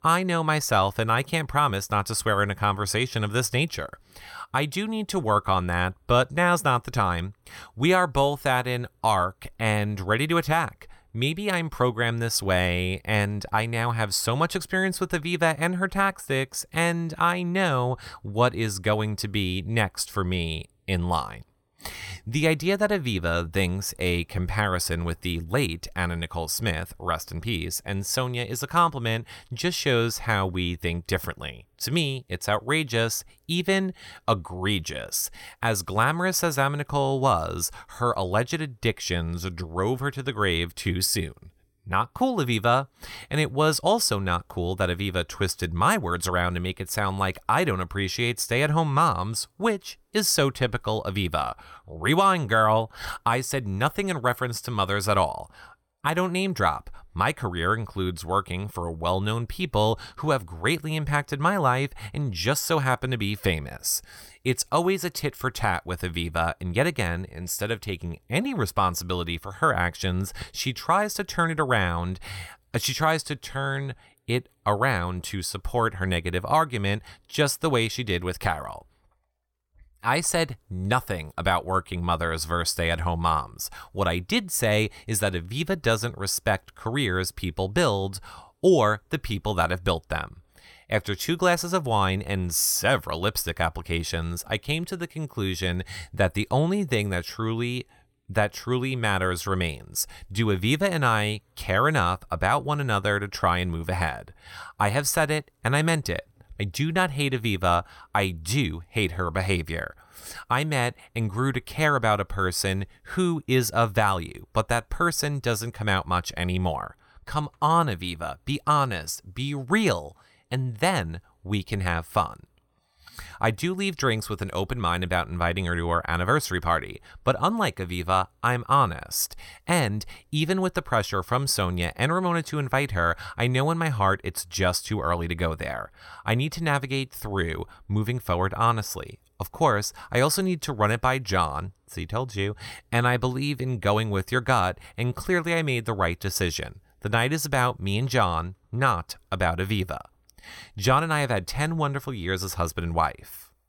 I know myself and I can't promise not to swear in a conversation of this nature. I do need to work on that, but now's not the time. We are both at an arc and ready to attack. Maybe I'm programmed this way, and I now have so much experience with Aviva and her tactics, and I know what is going to be next for me in line. The idea that Aviva thinks a comparison with the late Anna Nicole Smith, rest in peace, and Sonia is a compliment just shows how we think differently. To me, it's outrageous, even egregious. As glamorous as Anna Nicole was, her alleged addictions drove her to the grave too soon. Not cool, Aviva. And it was also not cool that Aviva twisted my words around to make it sound like I don't appreciate stay at home moms, which is so typical, of Aviva. Rewind, girl. I said nothing in reference to mothers at all. I don't name drop. My career includes working for well-known people who have greatly impacted my life and just so happen to be famous. It's always a tit for tat with Aviva and yet again instead of taking any responsibility for her actions, she tries to turn it around. She tries to turn it around to support her negative argument just the way she did with Carol. I said nothing about working mothers versus stay-at-home moms. What I did say is that Aviva doesn't respect careers people build or the people that have built them. After two glasses of wine and several lipstick applications, I came to the conclusion that the only thing that truly that truly matters remains, do Aviva and I care enough about one another to try and move ahead. I have said it and I meant it. I do not hate Aviva. I do hate her behavior. I met and grew to care about a person who is of value, but that person doesn't come out much anymore. Come on, Aviva. Be honest. Be real. And then we can have fun. I do leave drinks with an open mind about inviting her to our anniversary party, but unlike Aviva, I’m honest. And even with the pressure from Sonia and Ramona to invite her, I know in my heart it’s just too early to go there. I need to navigate through, moving forward honestly. Of course, I also need to run it by John, as he told you, and I believe in going with your gut, and clearly I made the right decision. The night is about me and John, not about Aviva. John and I have had 10 wonderful years as husband and wife.